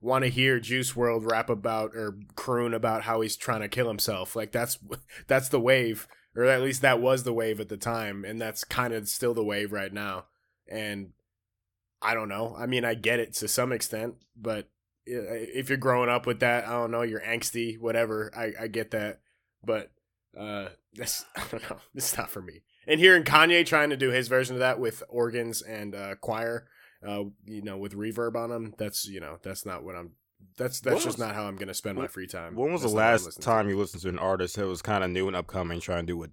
want to hear juice world rap about or croon about how he's trying to kill himself like that's that's the wave or at least that was the wave at the time and that's kind of still the wave right now and I don't know, I mean, I get it to some extent, but if you're growing up with that, I don't know, you're angsty whatever i I get that, but uh that's I don't know it's not for me and hearing Kanye trying to do his version of that with organs and uh, choir uh you know with reverb on them, that's you know that's not what i'm that's that's when just was, not how I'm gonna spend when, my free time. when was that's the last time to. you listened to an artist that was kinda new and upcoming trying to do what